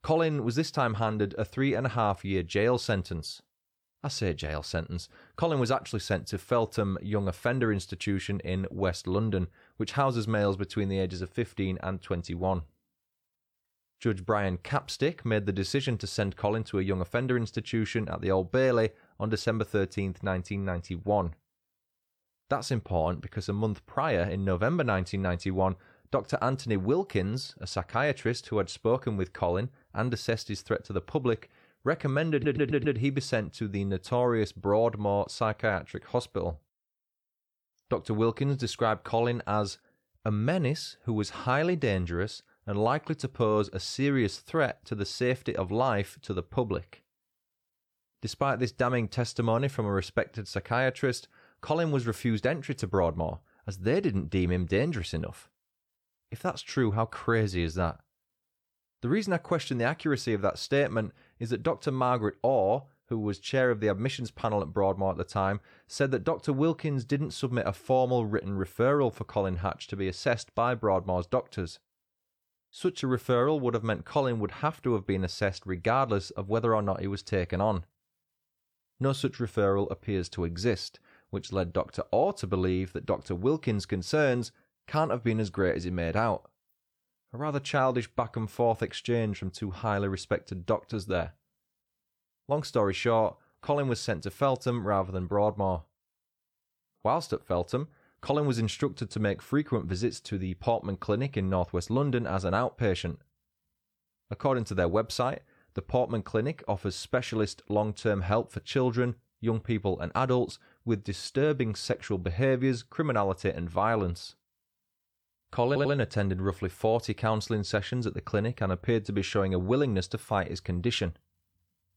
Colin was this time handed a three and a half year jail sentence. I say jail sentence. Colin was actually sent to Feltham Young Offender Institution in West London, which houses males between the ages of 15 and 21. Judge Brian Capstick made the decision to send Colin to a young offender institution at the Old Bailey on December 13th, 1991. That's important because a month prior, in November 1991, Dr. Anthony Wilkins, a psychiatrist who had spoken with Colin and assessed his threat to the public, recommended he be sent to the notorious Broadmoor Psychiatric Hospital. Dr. Wilkins described Colin as a menace who was highly dangerous and likely to pose a serious threat to the safety of life to the public. Despite this damning testimony from a respected psychiatrist, Colin was refused entry to Broadmoor, as they didn't deem him dangerous enough. If that's true, how crazy is that? The reason I question the accuracy of that statement is that Dr. Margaret Orr, who was chair of the admissions panel at Broadmoor at the time, said that Dr. Wilkins didn't submit a formal written referral for Colin Hatch to be assessed by Broadmoor's doctors. Such a referral would have meant Colin would have to have been assessed regardless of whether or not he was taken on. No such referral appears to exist, which led Dr. Orr to believe that Dr. Wilkins' concerns can't have been as great as he made out. A rather childish back and forth exchange from two highly respected doctors there. Long story short, Colin was sent to Feltham rather than Broadmoor. Whilst at Feltham, Colin was instructed to make frequent visits to the Portman Clinic in Northwest London as an outpatient, according to their website, The Portman Clinic offers specialist long-term help for children, young people, and adults with disturbing sexual behaviours, criminality, and violence. Colin attended roughly forty counseling sessions at the clinic and appeared to be showing a willingness to fight his condition.